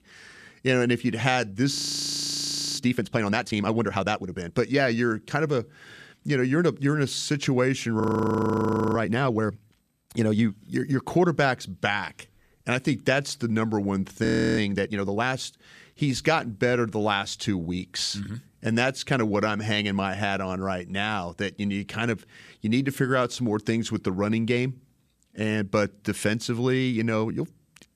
You know, and if you'd had this defense playing on that team, I wonder how that would have been. But yeah, you're kind of a, you know, you're in a you're in a situation right now where, you know, you you're, your quarterback's back. And I think that's the number one thing that you know. The last he's gotten better the last two weeks, mm-hmm. and that's kind of what I'm hanging my hat on right now. That you need kind of you need to figure out some more things with the running game, and but defensively, you know,